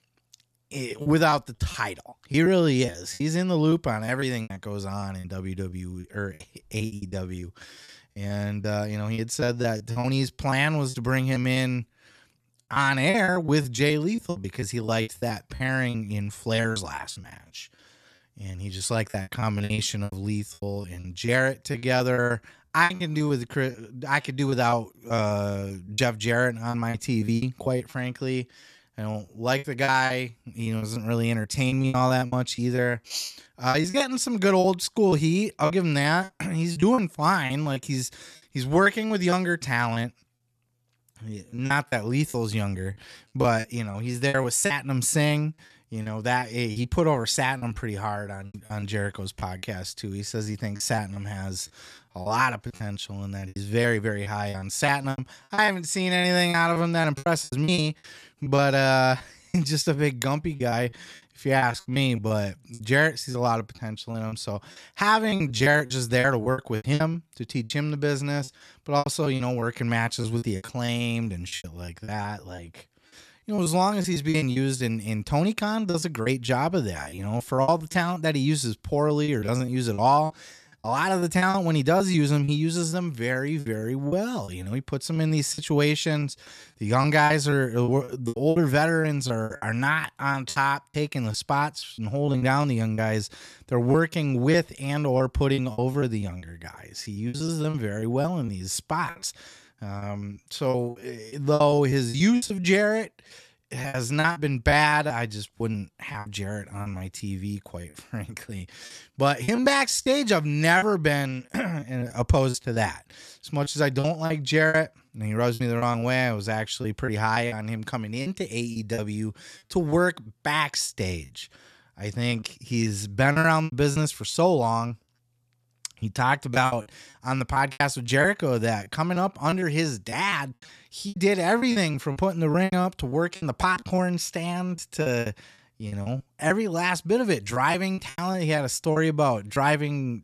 without the title he really is he's in the loop on everything that goes on in wwe or aew and uh, you know he had said that tony's plan was to bring him in on air with jay lethal because he liked that pairing in flair's last match and he just like that combination of Lethal and Jarrett together. I can do with I could do without uh, Jeff Jarrett on my TV, quite frankly. I don't like the guy. He doesn't really entertain me all that much either. Uh, he's getting some good old school heat. I'll give him that. He's doing fine. Like he's he's working with younger talent. Not that Lethal's younger, but you know he's there with Satnam Singh. You know that he put over satinum pretty hard on, on Jericho's podcast too. He says he thinks satinum has a lot of potential in that he's very very high on Satnam. I haven't seen anything out of him that impresses me, but he's uh, just a big gumpy guy, if you ask me. But Jarrett sees a lot of potential in him, so having Jarrett just there to work with him to teach him the business, but also you know working matches with the acclaimed and shit like that, like. As long as he's being used in, in Tony Khan does a great job of that. You know, for all the talent that he uses poorly or doesn't use at all, a lot of the talent when he does use them, he uses them very very well. You know, he puts them in these situations. The young guys are the older veterans are are not on top taking the spots and holding down the young guys. They're working with and or putting over the younger guys. He uses them very well in these spots. Um, so though his use of Jarrett has not been bad, I just wouldn't have Jarrett on my TV, quite frankly. But him backstage, I've never been opposed to that. As much as I don't like Jarrett and he rubs me the wrong way, I was actually pretty high on him coming into AEW to work backstage. I think he's been around the business for so long he talked about on the podcast with jericho that coming up under his dad he did everything from putting the ring up to working the popcorn stand to you know every last bit of it driving talent he had a story about driving